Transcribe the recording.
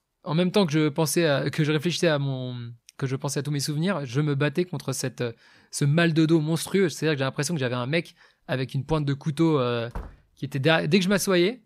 en même temps que je pensais à, que je réfléchissais à mon que je pensais à tous mes souvenirs je me battais contre cette, ce mal de dos monstrueux c'est à dire j'ai l'impression que j'avais un mec avec une pointe de couteau euh, qui était derrière... dès que je m'asseyais